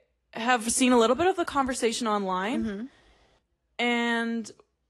have seen a little bit of the conversation online, mm-hmm. and